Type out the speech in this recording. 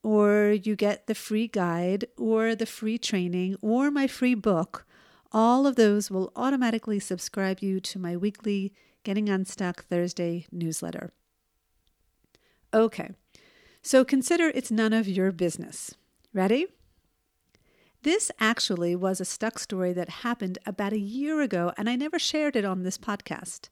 or you get the free guide, or the free training, or my free book, all of those will automatically subscribe you to my weekly Getting Unstuck Thursday newsletter. Okay, so consider it's none of your business. Ready? This actually was a stuck story that happened about a year ago, and I never shared it on this podcast.